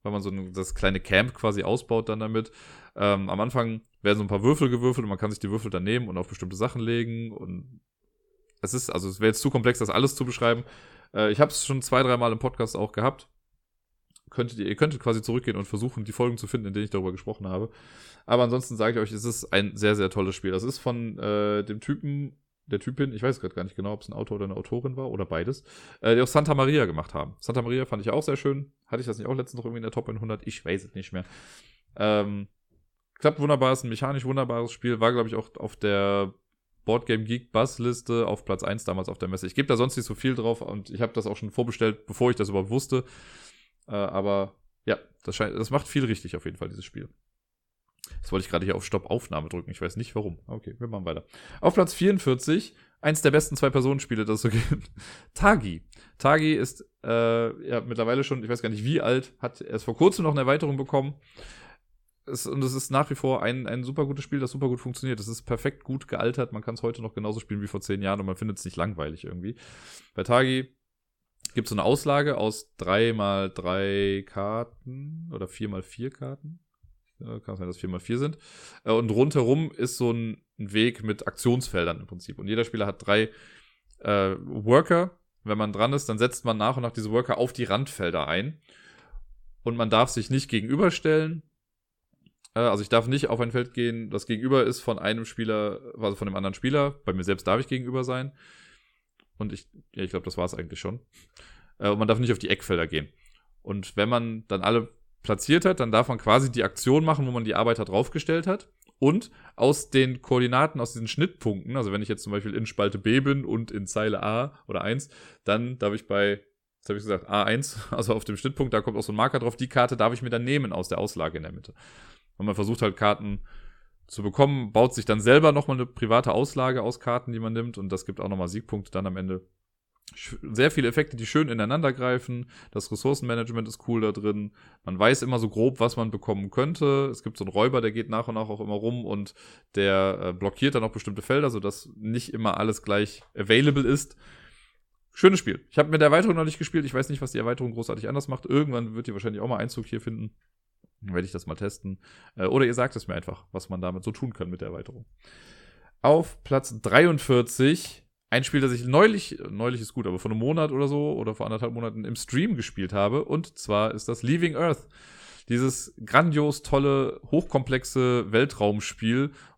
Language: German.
weil man so ein, das kleine Camp quasi ausbaut dann damit. Ähm, am Anfang werden so ein paar Würfel gewürfelt und man kann sich die Würfel dann nehmen und auf bestimmte Sachen legen und es ist also es wäre jetzt zu komplex, das alles zu beschreiben. Äh, ich habe es schon zwei drei Mal im Podcast auch gehabt. Könnt ihr, ihr könntet quasi zurückgehen und versuchen die Folgen zu finden, in denen ich darüber gesprochen habe. Aber ansonsten sage ich euch, es ist ein sehr sehr tolles Spiel. Das ist von äh, dem Typen der Typ hin, ich weiß gerade gar nicht genau, ob es ein Autor oder eine Autorin war oder beides, äh, die auch Santa Maria gemacht haben. Santa Maria fand ich auch sehr schön. Hatte ich das nicht auch letztens noch irgendwie in der Top 100? Ich weiß es nicht mehr. Klappt ähm, wunderbar, ist ein mechanisch wunderbares Spiel. War, glaube ich, auch auf der boardgame geek Liste auf Platz 1 damals auf der Messe. Ich gebe da sonst nicht so viel drauf und ich habe das auch schon vorbestellt, bevor ich das überhaupt wusste. Äh, aber ja, das, scheint, das macht viel richtig auf jeden Fall, dieses Spiel. Jetzt wollte ich gerade hier auf stoppaufnahme aufnahme drücken. Ich weiß nicht, warum. Okay, wir machen weiter. Auf Platz 44, eins der besten Zwei-Personen-Spiele, das so gibt, Tagi. Tagi ist äh, ja, mittlerweile schon, ich weiß gar nicht wie alt, hat erst vor kurzem noch eine Erweiterung bekommen. Es, und es ist nach wie vor ein, ein super gutes Spiel, das super gut funktioniert. Es ist perfekt gut gealtert. Man kann es heute noch genauso spielen wie vor zehn Jahren und man findet es nicht langweilig irgendwie. Bei Tagi gibt es eine Auslage aus 3x3 Karten oder 4x4 Karten. Ja, kann sein, dass 4 mal 4 sind. Und rundherum ist so ein Weg mit Aktionsfeldern im Prinzip. Und jeder Spieler hat drei äh, Worker. Wenn man dran ist, dann setzt man nach und nach diese Worker auf die Randfelder ein. Und man darf sich nicht gegenüberstellen. Äh, also ich darf nicht auf ein Feld gehen, das gegenüber ist von einem Spieler, also von dem anderen Spieler. Bei mir selbst darf ich gegenüber sein. Und ich, ja, ich glaube, das war es eigentlich schon. Äh, und man darf nicht auf die Eckfelder gehen. Und wenn man dann alle. Platziert hat, dann darf man quasi die Aktion machen, wo man die Arbeiter draufgestellt hat und aus den Koordinaten, aus diesen Schnittpunkten, also wenn ich jetzt zum Beispiel in Spalte B bin und in Zeile A oder 1, dann darf ich bei, das habe ich gesagt, A1, also auf dem Schnittpunkt, da kommt auch so ein Marker drauf, die Karte darf ich mir dann nehmen aus der Auslage in der Mitte. Und man versucht halt, Karten zu bekommen, baut sich dann selber nochmal eine private Auslage aus Karten, die man nimmt und das gibt auch nochmal Siegpunkte dann am Ende. Sehr viele Effekte, die schön ineinander greifen. Das Ressourcenmanagement ist cool da drin. Man weiß immer so grob, was man bekommen könnte. Es gibt so einen Räuber, der geht nach und nach auch immer rum und der blockiert dann auch bestimmte Felder, so dass nicht immer alles gleich available ist. Schönes Spiel. Ich habe mir der Erweiterung noch nicht gespielt. Ich weiß nicht, was die Erweiterung großartig anders macht. Irgendwann wird die wahrscheinlich auch mal Einzug hier finden. Werde ich das mal testen. Oder ihr sagt es mir einfach, was man damit so tun kann mit der Erweiterung. Auf Platz 43. Ein Spiel, das ich neulich, neulich ist gut, aber vor einem Monat oder so, oder vor anderthalb Monaten im Stream gespielt habe, und zwar ist das Leaving Earth. Dieses grandios tolle, hochkomplexe Weltraumspiel,